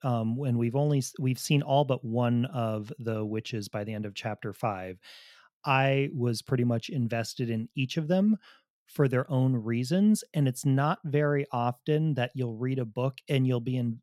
um, when we've only we've seen all but one of the witches by the end of chapter five i was pretty much invested in each of them for their own reasons and it's not very often that you'll read a book and you'll be